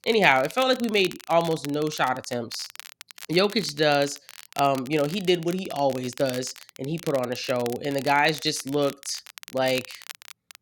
Anyhow, it felt like we made almost no shot attempts. Jokic does um you know, he did what he always does and he put on a show and the guys just looked like